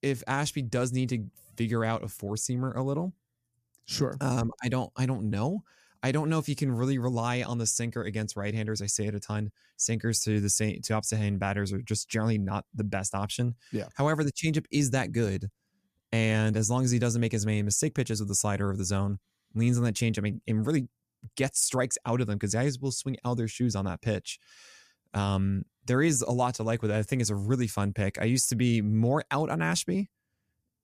if Ashby does need to figure out a four seamer a little. Sure. Um. I don't. I don't know. I don't know if he can really rely on the sinker against right-handers. I say it a ton. Sinkers to the same to opposite hand batters are just generally not the best option. Yeah. However, the changeup is that good, and as long as he doesn't make as many mistake pitches with the slider of the zone leans on that change i mean and really gets strikes out of them because the guys will swing out their shoes on that pitch Um, there is a lot to like with it. i think it's a really fun pick i used to be more out on ashby